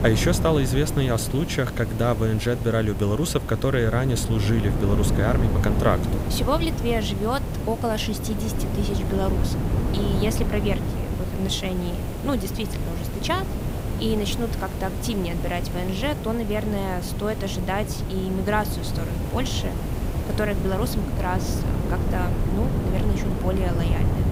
А еще стало известно и о случаях, когда ВНЖ отбирали у белорусов, которые ранее служили в белорусской армии по контракту. Всего в Литве живет около 60 тысяч белорусов. И если проверки в их отношении ну, действительно ужесточат, и начнут как-то активнее отбирать ВНЖ, то, наверное, стоит ожидать и миграцию в сторону Польши, которая к белорусам как раз как-то, ну, наверное, чуть более лояльная.